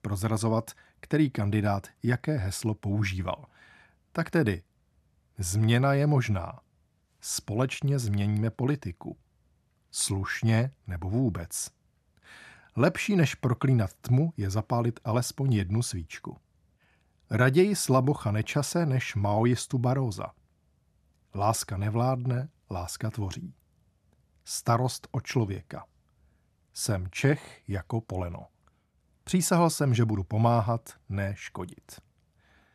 prozrazovat, který kandidát jaké heslo používal. Tak tedy, změna je možná. Společně změníme politiku slušně nebo vůbec. Lepší než proklínat tmu je zapálit alespoň jednu svíčku. Raději slabocha nečase než maoistu baróza. Láska nevládne, láska tvoří. Starost o člověka. Jsem Čech jako poleno. Přísahal jsem, že budu pomáhat, ne škodit.